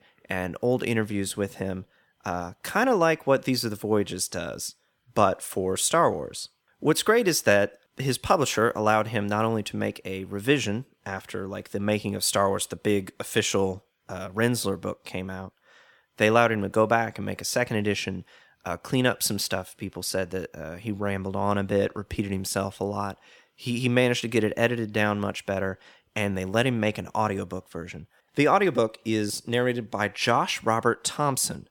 and old interviews with him, uh, kind of like what These are the Voyages does, but for Star Wars. What's great is that his publisher allowed him not only to make a revision. After like the making of Star Wars, the big official uh, Renzler book came out. They allowed him to go back and make a second edition, uh, clean up some stuff. People said that uh, he rambled on a bit, repeated himself a lot. He he managed to get it edited down much better, and they let him make an audiobook version. The audiobook is narrated by Josh Robert Thompson,